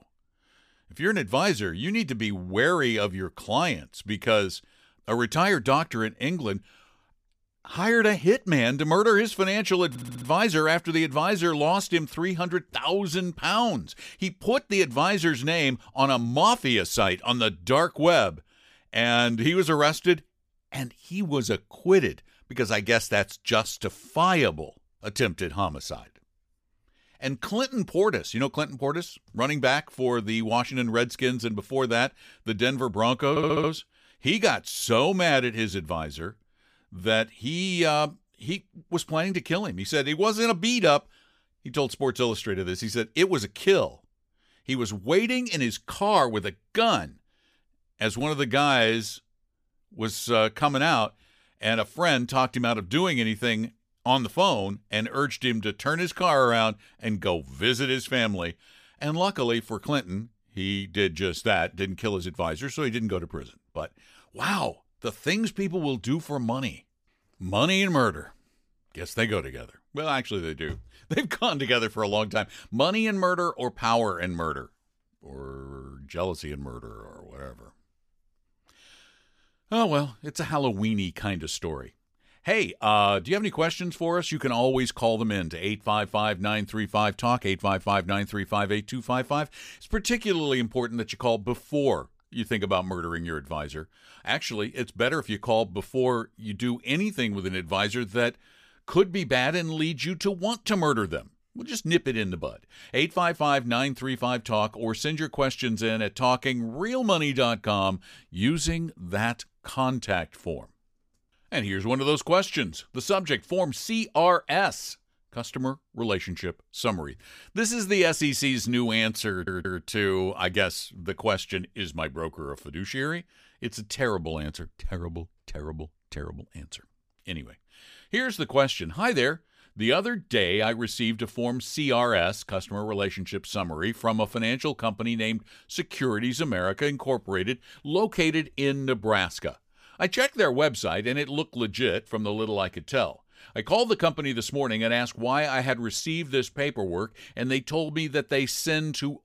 If you're an advisor, you need to be wary of your clients because a retired doctor in England hired a hitman to murder his financial advisor after the advisor lost him £300,000. He put the advisor's name on a mafia site on the dark web and he was arrested and he was acquitted because I guess that's justifiable attempted homicide and Clinton Portis, you know Clinton Portis, running back for the Washington Redskins and before that the Denver Broncos. He got so mad at his advisor that he uh, he was planning to kill him. He said he wasn't a beat up. He told Sports Illustrated this. He said it was a kill. He was waiting in his car with a gun as one of the guys was uh, coming out and a friend talked him out of doing anything on the phone and urged him to turn his car around and go visit his family and luckily for clinton he did just that didn't kill his advisor so he didn't go to prison but wow the things people will do for money. money and murder guess they go together well actually they do they've gone together for a long time money and murder or power and murder or jealousy and murder or whatever oh well it's a hallowe'en kind of story hey uh, do you have any questions for us you can always call them in to 855-935-talk 855 935 it's particularly important that you call before you think about murdering your advisor actually it's better if you call before you do anything with an advisor that could be bad and lead you to want to murder them we'll just nip it in the bud 855-935-talk or send your questions in at talkingrealmoney.com using that contact form and here's one of those questions. The subject Form CRS, Customer Relationship Summary. This is the SEC's new answer to, I guess, the question, is my broker a fiduciary? It's a terrible answer. Terrible, terrible, terrible answer. Anyway, here's the question Hi there. The other day, I received a Form CRS, Customer Relationship Summary, from a financial company named Securities America Incorporated, located in Nebraska. I checked their website and it looked legit from the little I could tell. I called the company this morning and asked why I had received this paperwork, and they told me that they send to